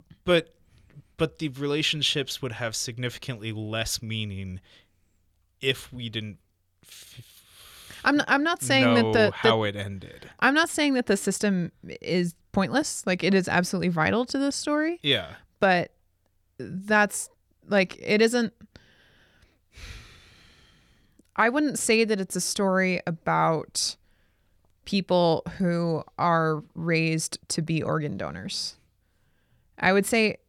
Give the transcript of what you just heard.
But, but the relationships would have significantly less meaning, if we didn't. F- I'm not, I'm not saying that the how the, it ended. I'm not saying that the system is pointless. Like it is absolutely vital to the story. Yeah. But, that's like it isn't i wouldn't say that it's a story about people who are raised to be organ donors i would say